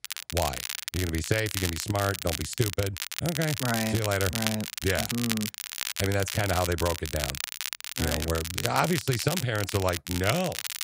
why? you're going to be safe? you're gonna be smart, don't be stupid. okay, right See you later, right Yeah mm-hmm. I mean that's kind of how they broke it down. you right. know where obviously some parents are like, no,